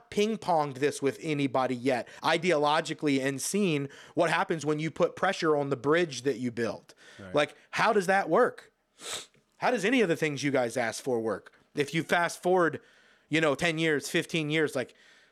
ping-ponged this with anybody yet, ideologically, and seen what happens when you put pressure on the bridge that you built? Right. Like, how does that work? How does any of the things you guys ask for work? If you fast forward, you know, ten years, fifteen years, like,